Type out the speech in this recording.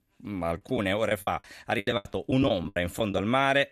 alcune ore fa ha rilevato un'ombra in fondo al mare.